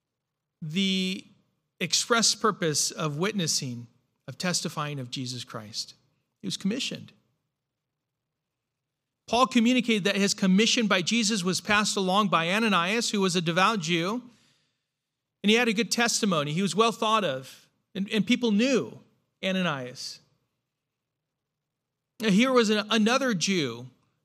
the express purpose of witnessing, of testifying of Jesus Christ. He was commissioned. Paul communicated that his commission by Jesus was passed along by Ananias, who was a devout Jew, and he had a good testimony. He was well thought of, and and people knew Ananias. Here was another Jew